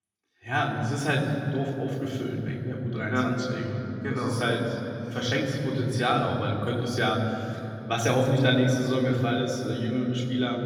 Ja, das ist halt doof aufgefüllt wegen der U23-Regelung. Ja, genau. Das ist halt verschenktes Potenzial auch, weil du könntest ja, was ja hoffentlich dann nächste Saison der Fall ist, jüngere Spieler